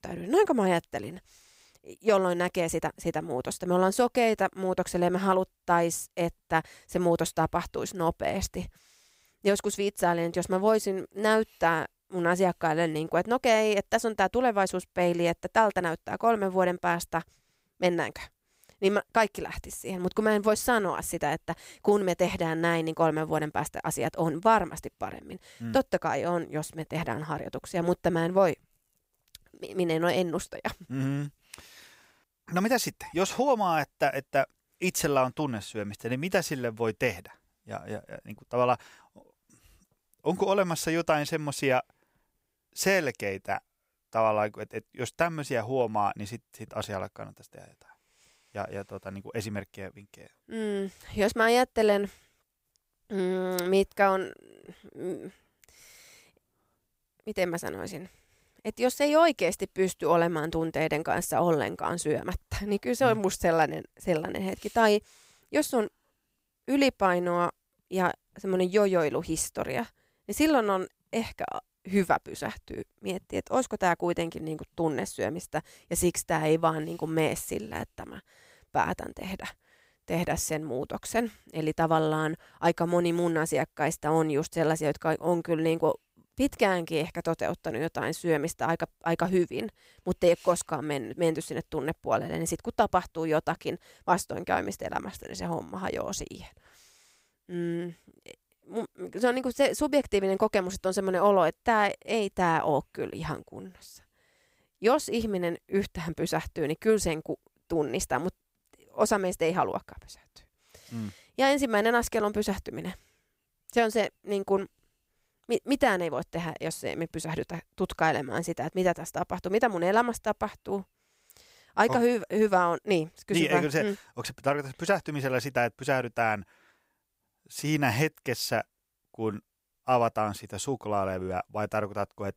ai noinko mä mä ajattelin jolloin näkee sitä, sitä muutosta. Me ollaan sokeita muutokselle ja me haluttaisiin, että se muutos tapahtuisi nopeasti. Joskus vitsailen, että jos mä voisin näyttää mun asiakkaille, niin että no okei, että tässä on tämä tulevaisuuspeili, että tältä näyttää kolmen vuoden päästä, mennäänkö. Niin mä kaikki lähtisi siihen. Mutta kun mä en voi sanoa sitä, että kun me tehdään näin, niin kolmen vuoden päästä asiat on varmasti paremmin. Mm. Totta kai on, jos me tehdään harjoituksia, mutta mä en voi, Minen on ennustaja. Mm-hmm. No mitä sitten? Jos huomaa, että, että itsellä on tunnesyömistä, niin mitä sille voi tehdä? Ja, ja, ja niin kuin onko olemassa jotain semmoisia selkeitä tavallaan, että, että jos tämmöisiä huomaa, niin sit, sit kannattaa sitten sit asialla kannattaisi tehdä jotain. Ja, ja tota, niin kuin esimerkkejä vinkkejä. Mm, jos mä ajattelen, mm, mitkä on... Mm, miten mä sanoisin? Että jos ei oikeasti pysty olemaan tunteiden kanssa ollenkaan syömättä, niin kyllä se on musta sellainen, sellainen hetki. Tai jos on ylipainoa ja semmoinen jojoiluhistoria, niin silloin on ehkä hyvä pysähtyä miettiä, että olisiko tämä kuitenkin niinku tunnesyömistä ja siksi tämä ei vaan niinku mene sillä, että mä päätän tehdä, tehdä, sen muutoksen. Eli tavallaan aika moni mun asiakkaista on just sellaisia, jotka on kyllä niin Pitkäänkin ehkä toteuttanut jotain syömistä aika, aika hyvin, mutta ei ole koskaan mennyt, menty sinne tunnepuolelle. Niin Sitten kun tapahtuu jotakin vastoinkäymistä elämästä, niin se homma hajoaa siihen. Mm. Se on niin se subjektiivinen kokemus, että on sellainen olo, että tämä ei tämä ole kyllä ihan kunnossa. Jos ihminen yhtään pysähtyy, niin kyllä sen tunnistaa, mutta osa meistä ei haluakaan pysähtyä. Mm. Ja ensimmäinen askel on pysähtyminen. Se on se. Niin kuin, mitään ei voi tehdä, jos me pysähdytä tutkailemaan sitä, että mitä tässä tapahtuu. Mitä mun elämässä tapahtuu? Aika on... Hyv- hyvä on, niin, niin eikö se... Mm. Onko se pysähtymisellä sitä, että pysähdytään siinä hetkessä, kun avataan sitä suklaalevyä, vai tarkoitatko,